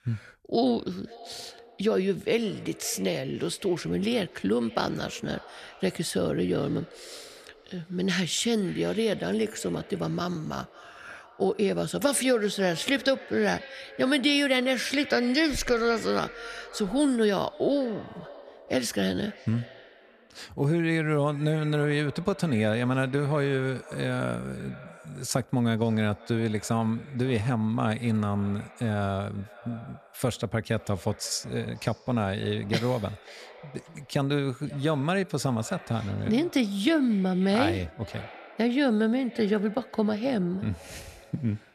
Mm. Och... Jag är ju väldigt snäll och står som en lerklump annars när regissören gör. Men, men här kände jag redan liksom att det var mamma. Och Eva sa, varför gör du så här? Sluta upp det där. Ja, men det är ju det. Nej, sluta. Nu ska du göra Så hon och jag, oh, älskar henne. Mm. Och hur är du då nu när du är ute på turné? Jag menar, du har ju eh, sagt många gånger att du är, liksom, du är hemma innan eh, första parketten har fått eh, kapporna i garderoben. Kan du gömma dig på samma sätt här nu? Det är inte gömma mig. Nej, okay. Jag gömmer mig inte. Jag vill bara komma hem. Mm. Mm.